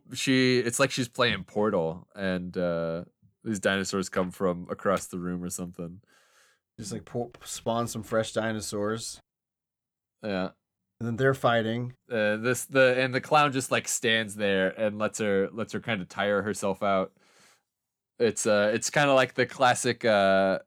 she, it's like she's playing Portal and, uh, these dinosaurs come from across the room or something. Just, like, po- spawn some fresh dinosaurs. Yeah. And then they're fighting. Uh, this, the, and the clown just, like, stands there and lets her, lets her kind of tire herself out. It's, uh, it's kind of like the classic,